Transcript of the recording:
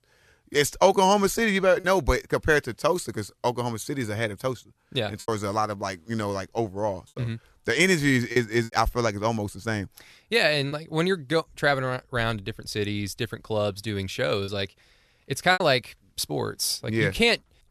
it's Oklahoma City. You better know, but compared to Tulsa, because Oklahoma City is ahead of Tulsa, yeah, and towards a lot of like you know like overall, so mm-hmm. the energy is, is is I feel like it's almost the same. Yeah, and like when you're go- traveling around to different cities, different clubs, doing shows, like it's kind of like sports. Like yeah. you can't